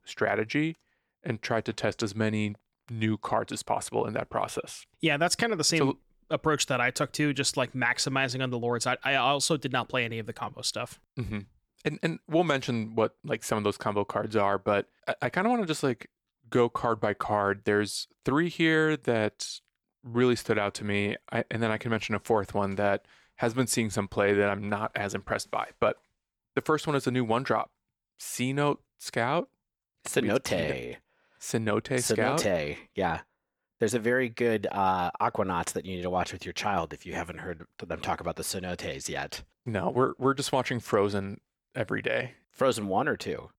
strategy, and try to test as many new cards as possible in that process. Yeah, that's kind of the same so, approach that I took to Just like maximizing on the lords, I, I also did not play any of the combo stuff. Mm-hmm. And and we'll mention what like some of those combo cards are. But I, I kind of want to just like go card by card. There's three here that really stood out to me, I, and then I can mention a fourth one that has been seeing some play that I'm not as impressed by. But the first one is a new one drop. C-Note Scout? Cenote. Cenote Scout? C-note, yeah. There's a very good uh Aquanauts that you need to watch with your child if you haven't heard them talk about the Cenotes yet. No, we're we're just watching Frozen every day. Frozen 1 or 2.